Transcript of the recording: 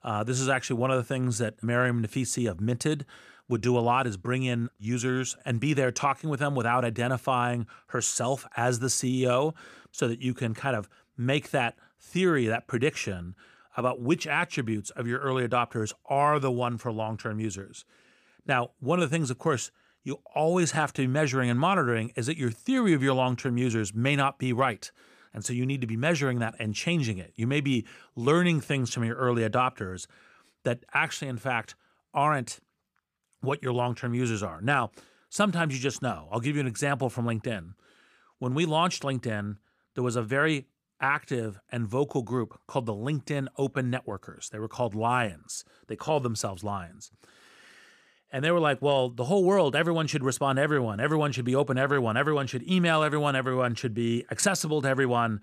Uh, this is actually one of the things that Mariam Nafisi of Minted would do a lot is bring in users and be there talking with them without identifying herself as the CEO so that you can kind of make that theory, that prediction about which attributes of your early adopters are the one for long-term users. Now, one of the things, of course, you always have to be measuring and monitoring is that your theory of your long term users may not be right. And so you need to be measuring that and changing it. You may be learning things from your early adopters that actually, in fact, aren't what your long term users are. Now, sometimes you just know. I'll give you an example from LinkedIn. When we launched LinkedIn, there was a very active and vocal group called the LinkedIn Open Networkers. They were called Lions, they called themselves Lions. And they were like, "Well, the whole world, everyone should respond to everyone. Everyone should be open. To everyone. Everyone should email everyone. Everyone should be accessible to everyone.